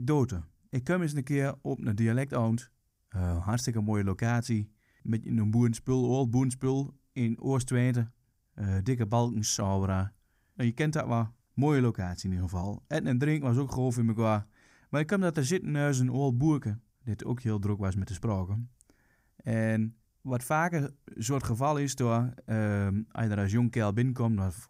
Ik kom eens een keer op een dialect oud. Uh, hartstikke mooie locatie. Met een boeiend spul, oude in oost Twente. Uh, dikke En uh, Je kent dat wel. Mooie locatie in ieder geval. Eten en drinken was ook gewoon voor me qua. Maar ik kwam dat er zitten een huis een oude boerke. Dit ook heel druk was met de sproken. En wat vaker een soort geval is, dat, uh, als je als jong Kel binnenkomt, of